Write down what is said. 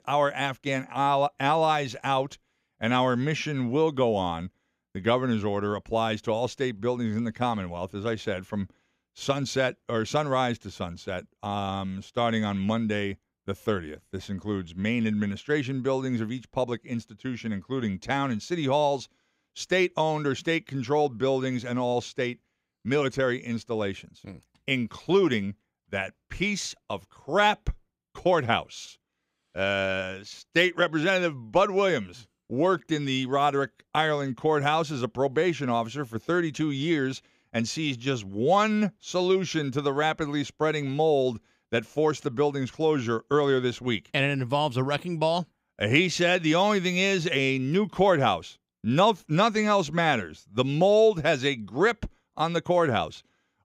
our Afghan al- allies out, and our mission will go on." The governor's order applies to all state buildings in the Commonwealth, as I said, from sunset or sunrise to sunset, um, starting on Monday, the thirtieth. This includes main administration buildings of each public institution, including town and city halls, state-owned or state-controlled buildings, and all state military installations, mm. including. That piece of crap courthouse. Uh, State Representative Bud Williams worked in the Roderick Ireland courthouse as a probation officer for 32 years and sees just one solution to the rapidly spreading mold that forced the building's closure earlier this week. And it involves a wrecking ball? He said the only thing is a new courthouse. No, nothing else matters. The mold has a grip on the courthouse.